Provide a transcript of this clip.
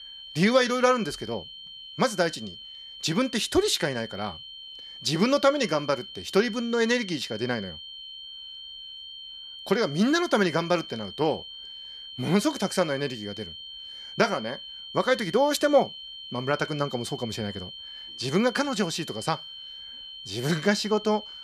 理由はいろいろあるんですけど、まず第一に、自分って一人しかいないから、自分のために頑張るって、一人分のエネルギーしか出ないのよ。これががみんんななのののたために頑張るるってなるとものすごくたくさんのエネルギーが出るだからね若い時どうしても、まあ、村田くんなんかもそうかもしれないけど自分が彼女欲しいとかさ自分が仕